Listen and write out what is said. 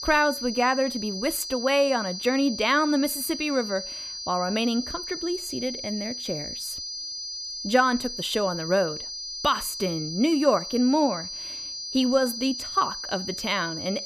Crowds would gather to be whisked away on a journey down the Mississippi River. While remaining comfortably seated in their chairs, John took the show on the road, Boston, New York, and more. He was the talk of the town, and